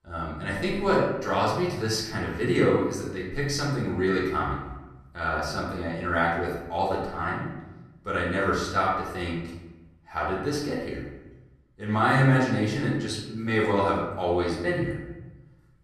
Um, and I think what draws me to this kind of video is that they pick something really common, uh, something I interact with all the time, but I never stop to think, how did this get here? In my imagination, it just may well have always been here.